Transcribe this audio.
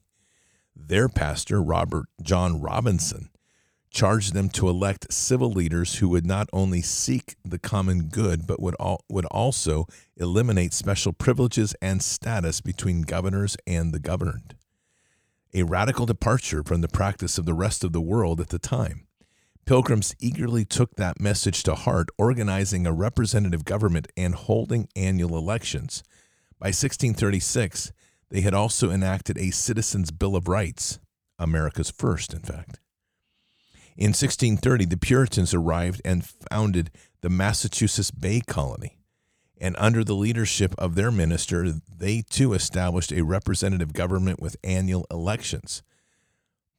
Their pastor, Robert John Robinson, charged them to elect civil leaders who would not only seek the common good, but would, al- would also eliminate special privileges and status between governors and the governed. A radical departure from the practice of the rest of the world at the time. Pilgrims eagerly took that message to heart, organizing a representative government and holding annual elections. By 1636, they had also enacted a Citizens' Bill of Rights, America's first, in fact. In 1630, the Puritans arrived and founded the Massachusetts Bay Colony, and under the leadership of their minister, they too established a representative government with annual elections.